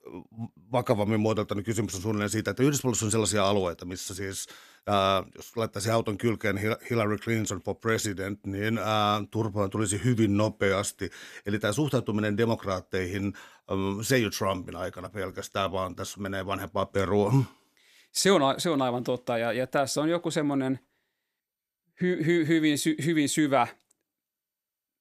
vakavammin kysymys on suunnilleen siitä, että Yhdysvalloissa on sellaisia alueita, missä siis Uh, jos laittaisiin auton kylkeen Hillary Clinton for president, niin uh, turpaan tulisi hyvin nopeasti. Eli tämä suhtautuminen demokraatteihin um, se ei ole Trumpin aikana pelkästään, vaan tässä menee vanhempaa perua. Se on, se on aivan totta ja, ja tässä on joku semmoinen hy, hy, hyvin, sy, hyvin syvä...